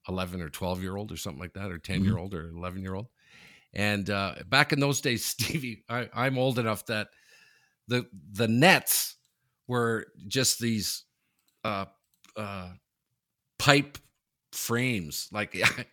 or 12 year old or something like that or 10 mm-hmm. year old or 11 year old. And uh, back in those days, Stevie, I, I'm old enough that the the nets were just these uh, uh, pipe frames. Like